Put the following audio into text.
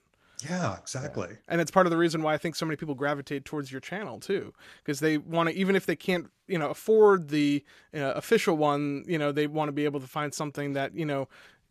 Yeah, exactly. Yeah. And it's part of the reason why I think so many people gravitate towards your channel too, because they want to, even if they can't, you know, afford the uh, official one, you know, they want to be able to find something that, you know,